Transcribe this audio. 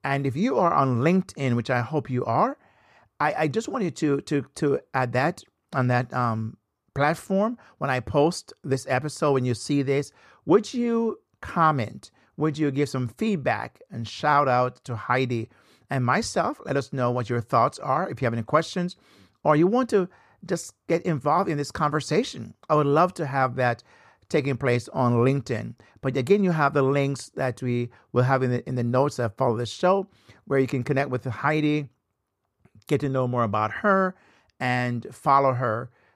And if you are on LinkedIn, which I hope you are, I, I just want you to to to add that. On that um platform, when I post this episode, when you see this, would you comment, would you give some feedback and shout out to Heidi and myself? Let us know what your thoughts are if you have any questions, or you want to just get involved in this conversation. I would love to have that taking place on LinkedIn, but again, you have the links that we will have in the in the notes that follow the show where you can connect with Heidi, get to know more about her and follow her